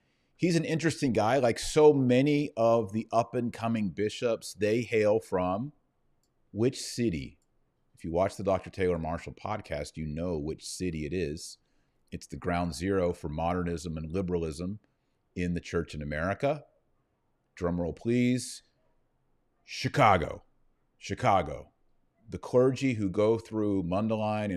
He's an interesting guy. Like so many of the up and coming bishops, they hail from which city? If you watch the Dr. Taylor Marshall podcast, you know which city it is. It's the ground zero for modernism and liberalism in the church in America. Drumroll, please Chicago. Chicago. The clergy who go through Mundelein